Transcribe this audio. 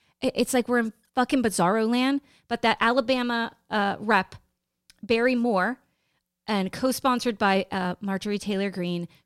it's like we're in fucking bizarro land. But that Alabama uh, rep, Barry Moore, and co sponsored by uh, Marjorie Taylor Green,